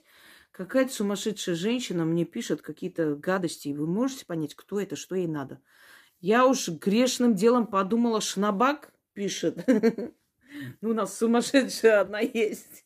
какая-то сумасшедшая женщина мне пишет какие-то гадости, вы можете понять, кто это, что ей надо. Я уж грешным делом подумала, шнабак пишет. Ну, у нас сумасшедшая одна